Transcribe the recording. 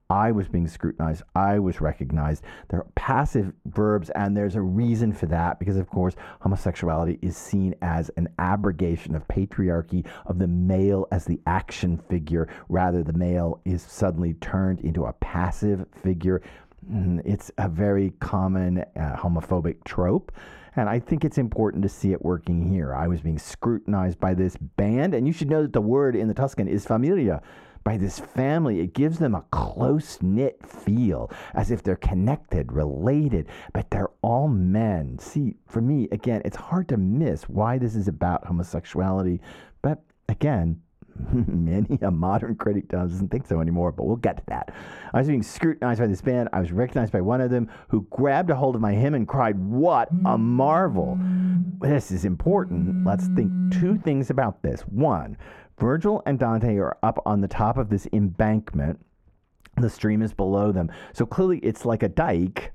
I was being scrutinized, I was recognized. They're passive verbs, and there's a reason for that because, of course, homosexuality is seen as an abrogation of patriarchy, of the male as the action figure, rather, the male is suddenly turned into a passive figure. It's a very common uh, homophobic trope. And I think it's important to see it working here. I was being scrutinized by this band. And you should know that the word in the Tuscan is familia, by this family. It gives them a close knit feel as if they're connected, related, but they're all men. See, for me, again, it's hard to miss why this is about homosexuality. But again, Many a modern critic doesn't think so anymore, but we'll get to that. I was being scrutinized by this band. I was recognized by one of them who grabbed a hold of my hymn and cried, What a marvel! This is important. Let's think two things about this. One, Virgil and Dante are up on the top of this embankment. The stream is below them, so clearly it's like a dike